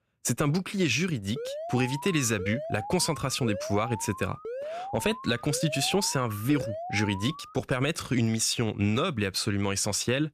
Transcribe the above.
C'est un bouclier juridique pour éviter les abus, la concentration des pouvoirs, etc. En fait, la Constitution, c'est un verrou juridique pour permettre une mission noble et absolument essentielle,